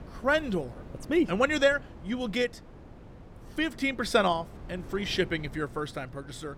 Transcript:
That's me. And when you're there, you will get 15% off and free shipping if you're a first-time purchaser.